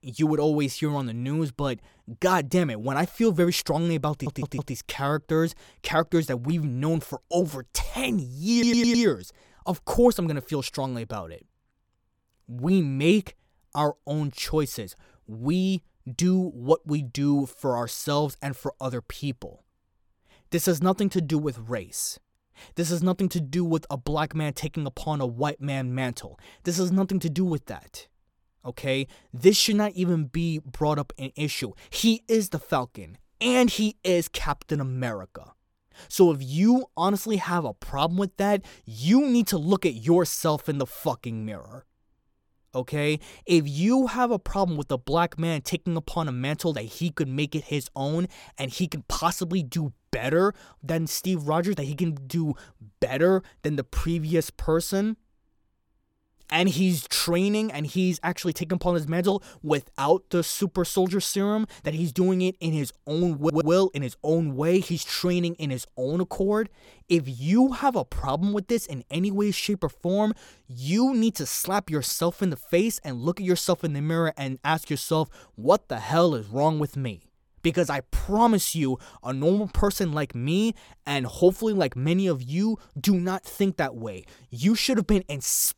you would always hear on the news but god damn it when i feel very strongly about these characters characters that we've known for over 10 years of course i'm going to feel strongly about it we make our own choices we do what we do for ourselves and for other people this has nothing to do with race. This has nothing to do with a black man taking upon a white man mantle. This has nothing to do with that. Okay? This should not even be brought up an issue. He is the Falcon, and he is Captain America. So if you honestly have a problem with that, you need to look at yourself in the fucking mirror. Okay, if you have a problem with a black man taking upon a mantle that he could make it his own and he can possibly do better than Steve Rogers, that he can do better than the previous person. And he's training, and he's actually taking upon his mantle without the super soldier serum. That he's doing it in his own will, in his own way. He's training in his own accord. If you have a problem with this in any way, shape, or form, you need to slap yourself in the face and look at yourself in the mirror and ask yourself what the hell is wrong with me? Because I promise you, a normal person like me, and hopefully like many of you, do not think that way. You should have been